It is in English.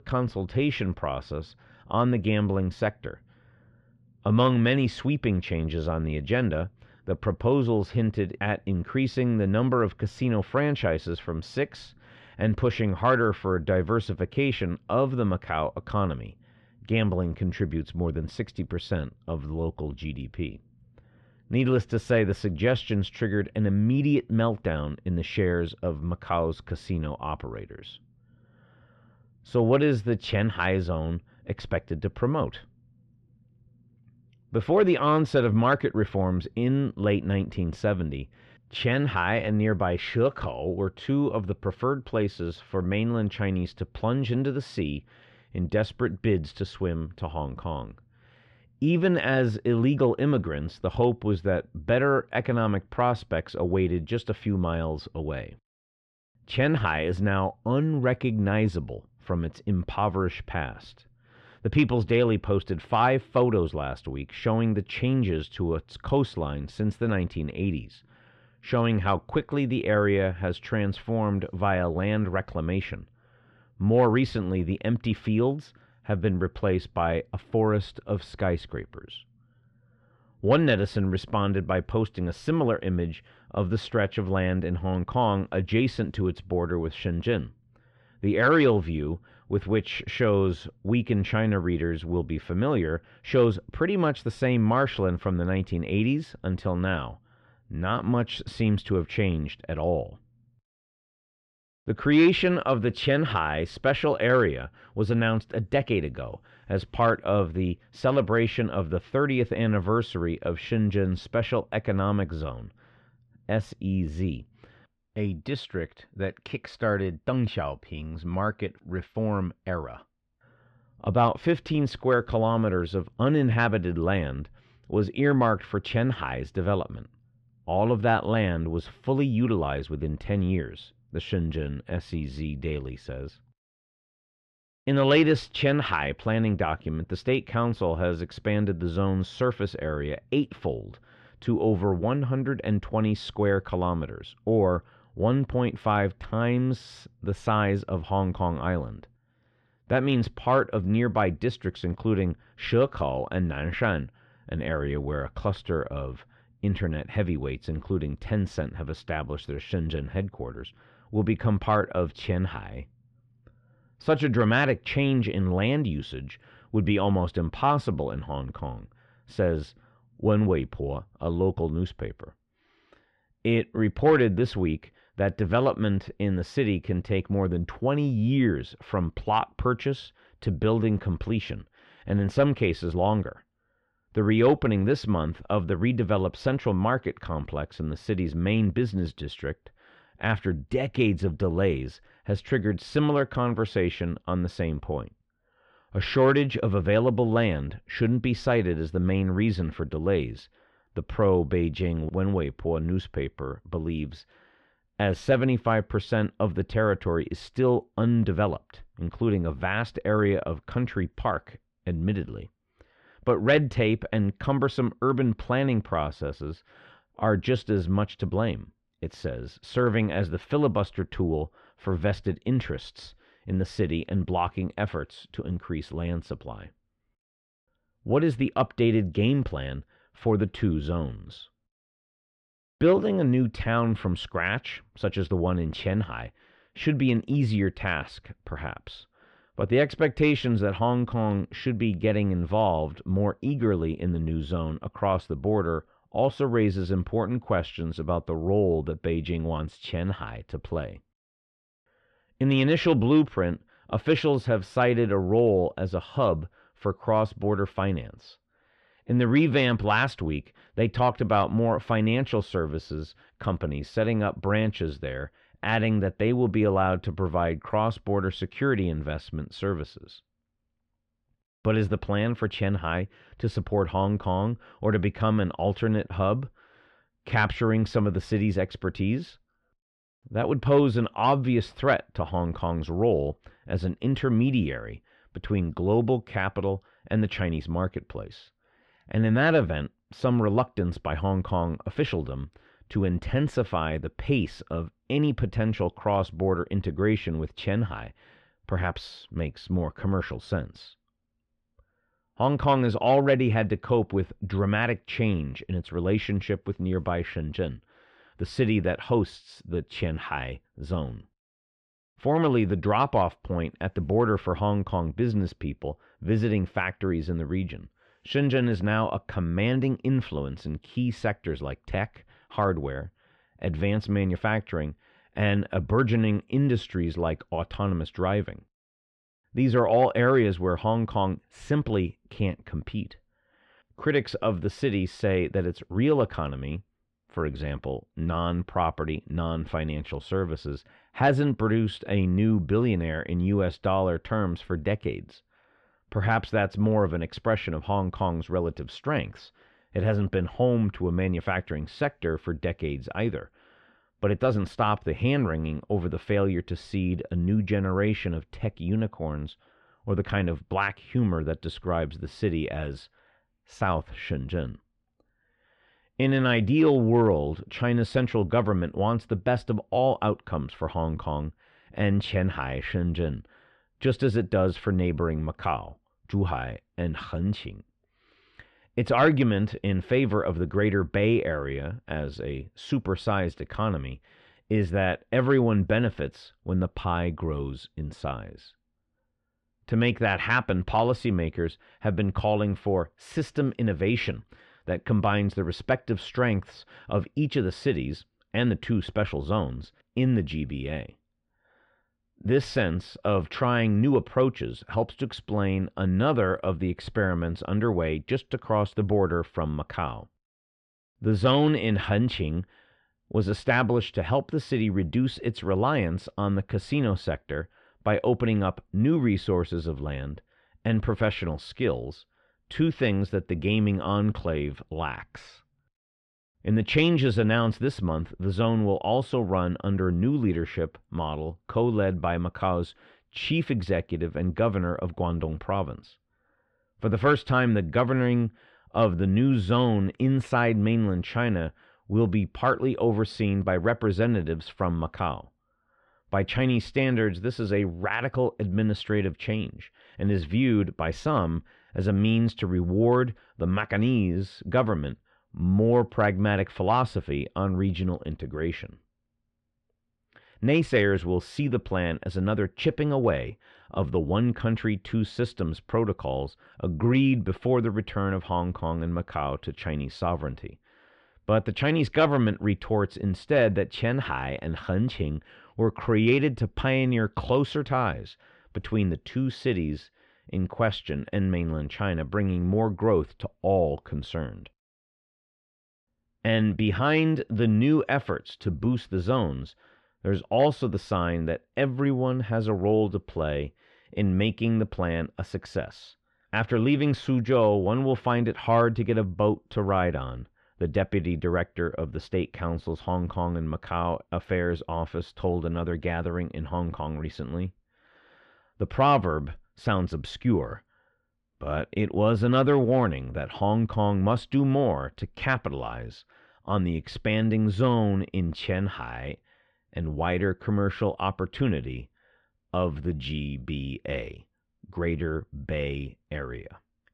consultation process on the gambling sector. Among many sweeping changes on the agenda, the proposals hinted at increasing the number of casino franchises from six and pushing harder for diversification of the Macau economy. Gambling contributes more than 60% of the local GDP. Needless to say, the suggestions triggered an immediate meltdown in the shares of Macau's casino operators. So, what is the Qianhai Zone expected to promote? Before the onset of market reforms in late 1970, Qianhai and nearby Shikou were two of the preferred places for mainland Chinese to plunge into the sea in desperate bids to swim to Hong Kong. Even as illegal immigrants, the hope was that better economic prospects awaited just a few miles away. Qianhai is now unrecognizable from its impoverished past. The People's Daily posted five photos last week showing the changes to its coastline since the 1980s, showing how quickly the area has transformed via land reclamation. More recently, the empty fields, have been replaced by a forest of skyscrapers. One netizen responded by posting a similar image of the stretch of land in Hong Kong adjacent to its border with Shenzhen. The aerial view, with which shows weakened China readers will be familiar, shows pretty much the same marshland from the 1980s until now. Not much seems to have changed at all. The creation of the Qianhai Special Area was announced a decade ago as part of the celebration of the 30th anniversary of Shenzhen Special Economic Zone, SEZ, a district that kick started Deng Xiaoping's market reform era. About 15 square kilometers of uninhabited land was earmarked for Chenhai's development. All of that land was fully utilized within 10 years the Shenzhen SEZ Daily says. In the latest Qianhai planning document, the State Council has expanded the zone's surface area eightfold to over 120 square kilometers, or 1.5 times the size of Hong Kong Island. That means part of nearby districts, including Shekou and Nanshan, an area where a cluster of Internet heavyweights, including Tencent, have established their Shenzhen headquarters, Will become part of Qianhai. Such a dramatic change in land usage would be almost impossible in Hong Kong, says Wen Wei Po, a local newspaper. It reported this week that development in the city can take more than 20 years from plot purchase to building completion, and in some cases longer. The reopening this month of the redeveloped Central Market Complex in the city's main business district after decades of delays has triggered similar conversation on the same point a shortage of available land shouldn't be cited as the main reason for delays the pro beijing Wen po newspaper believes as 75% of the territory is still undeveloped including a vast area of country park admittedly but red tape and cumbersome urban planning processes are just as much to blame it says, serving as the filibuster tool for vested interests in the city and blocking efforts to increase land supply. What is the updated game plan for the two zones? Building a new town from scratch, such as the one in Qianhai, should be an easier task, perhaps, but the expectations that Hong Kong should be getting involved more eagerly in the new zone across the border. Also raises important questions about the role that Beijing wants Qianhai to play. In the initial blueprint, officials have cited a role as a hub for cross border finance. In the revamp last week, they talked about more financial services companies setting up branches there, adding that they will be allowed to provide cross border security investment services. But is the plan for Chennai to support Hong Kong or to become an alternate hub, capturing some of the city's expertise? That would pose an obvious threat to Hong Kong's role as an intermediary between global capital and the Chinese marketplace. And in that event, some reluctance by Hong Kong officialdom to intensify the pace of any potential cross-border integration with Chennai perhaps makes more commercial sense. Hong Kong has already had to cope with dramatic change in its relationship with nearby Shenzhen, the city that hosts the Qianhai Zone. Formerly the drop off point at the border for Hong Kong business people visiting factories in the region, Shenzhen is now a commanding influence in key sectors like tech, hardware, advanced manufacturing, and a burgeoning industries like autonomous driving. These are all areas where Hong Kong simply can't compete. Critics of the city say that its real economy, for example, non property, non financial services, hasn't produced a new billionaire in US dollar terms for decades. Perhaps that's more of an expression of Hong Kong's relative strengths. It hasn't been home to a manufacturing sector for decades either. But it doesn't stop the hand wringing over the failure to seed a new generation of tech unicorns, or the kind of black humor that describes the city as South Shenzhen. In an ideal world, China's central government wants the best of all outcomes for Hong Kong and Tianhai Shenzhen, just as it does for neighboring Macau, Zhuhai, and Hengqin. Its argument in favor of the greater Bay Area as a supersized economy is that everyone benefits when the pie grows in size. To make that happen, policymakers have been calling for system innovation that combines the respective strengths of each of the cities and the two special zones in the GBA. This sense of trying new approaches helps to explain another of the experiments underway just across the border from Macau. The zone in Hanqing was established to help the city reduce its reliance on the casino sector by opening up new resources of land and professional skills, two things that the gaming enclave lacks. In the changes announced this month, the zone will also run under a new leadership model co led by Macau's chief executive and governor of Guangdong province. For the first time, the governing of the new zone inside mainland China will be partly overseen by representatives from Macau. By Chinese standards, this is a radical administrative change and is viewed by some as a means to reward the Macanese government. More pragmatic philosophy on regional integration. Naysayers will see the plan as another chipping away of the one country, two systems protocols agreed before the return of Hong Kong and Macau to Chinese sovereignty. But the Chinese government retorts instead that Qianhai and Hengqing were created to pioneer closer ties between the two cities in question and mainland China, bringing more growth to all concerned. And behind the new efforts to boost the zones, there's also the sign that everyone has a role to play in making the plan a success. After leaving Suzhou, one will find it hard to get a boat to ride on, the deputy director of the State Council's Hong Kong and Macau Affairs Office told another gathering in Hong Kong recently. The proverb sounds obscure. But it was another warning that Hong Kong must do more to capitalize on the expanding zone in Qianhai and wider commercial opportunity of the GBA (Greater Bay Area).